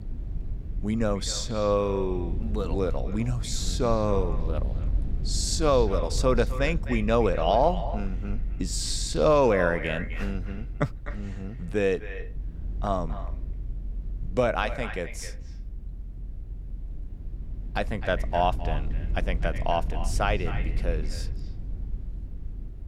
we know so little, little. we know so mm-hmm. little so little so to think we know it all mm-hmm. is so arrogant mm-hmm. mm-hmm. that um but i think it's i think that's often i think that's often cited because